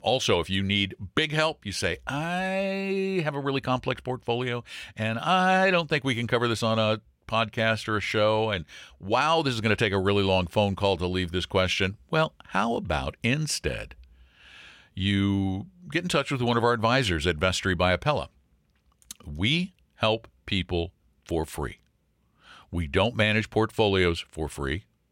also if you need big help, you say, I have a really complex portfolio, and I don't think we can cover this on a podcast or a show. And wow, this is going to take a really long phone call to leave this question. Well, how about instead? You get in touch with one of our advisors at Vestory by Appella. We help people for free. We don't manage portfolios for free